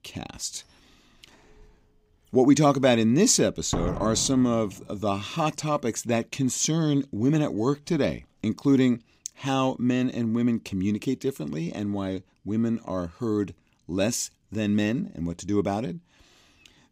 Cast. What we talk about in this episode are some of the hot topics that concern women at work today, including how men and women communicate differently and why women are heard less than men and what to do about it,